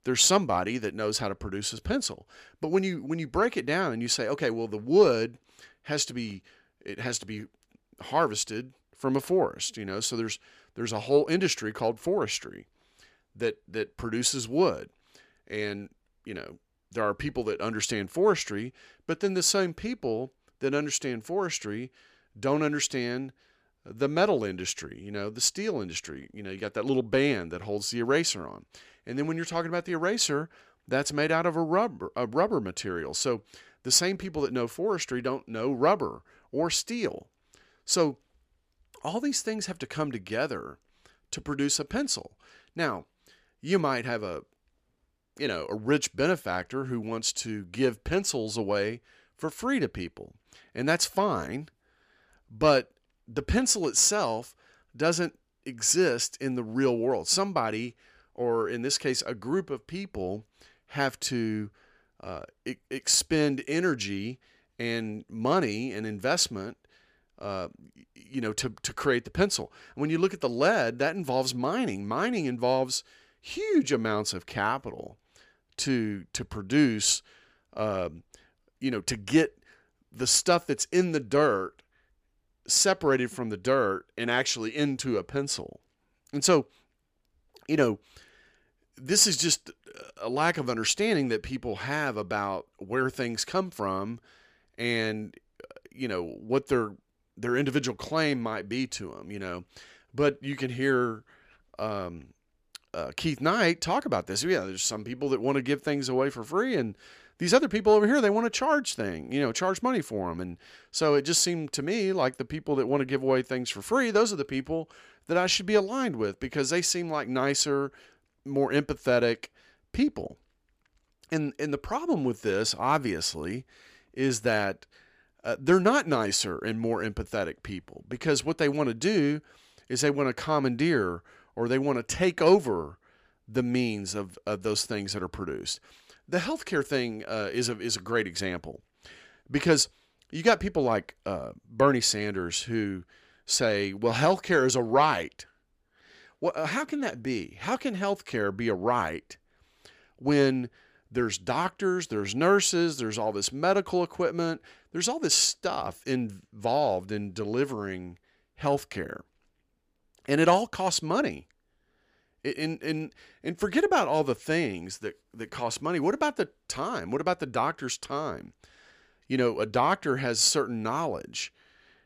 there's somebody that knows how to produce his pencil. But when you when you break it down and you say, okay, well the wood has to be it has to be harvested from a forest, you know, so there's there's a whole industry called forestry that that produces wood. And, you know, there are people that understand forestry, but then the same people that understand forestry don't understand the metal industry, you know, the steel industry. You know, you got that little band that holds the eraser on. And then when you're talking about the eraser, that's made out of a rubber a rubber material. So, the same people that know forestry don't know rubber or steel. So, all these things have to come together to produce a pencil. Now, you might have a you know, a rich benefactor who wants to give pencils away for free to people. And that's fine, but the pencil itself doesn't exist in the real world. Somebody, or in this case, a group of people, have to uh, e- expend energy and money and investment, uh, you know, to, to create the pencil. And when you look at the lead, that involves mining. Mining involves huge amounts of capital to to produce, uh, you know, to get the stuff that's in the dirt separated from the dirt and actually into a pencil. And so, you know, this is just a lack of understanding that people have about where things come from and you know what their their individual claim might be to them, you know. But you can hear um uh Keith Knight talk about this. Yeah, there's some people that want to give things away for free and these other people over here they want to charge thing you know charge money for them and so it just seemed to me like the people that want to give away things for free those are the people that i should be aligned with because they seem like nicer more empathetic people and, and the problem with this obviously is that uh, they're not nicer and more empathetic people because what they want to do is they want to commandeer or they want to take over the means of, of those things that are produced the healthcare thing uh, is, a, is a great example because you got people like uh, bernie sanders who say well healthcare is a right well how can that be how can healthcare be a right when there's doctors there's nurses there's all this medical equipment there's all this stuff involved in delivering healthcare and it all costs money and, and and forget about all the things that, that cost money. What about the time? What about the doctor's time? You know, a doctor has certain knowledge.